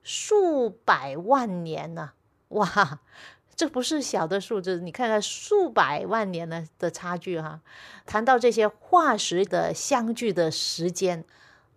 数百万年呢、啊。哇，这不是小的数字，你看看数百万年的的差距哈、啊。谈到这些化石的相距的时间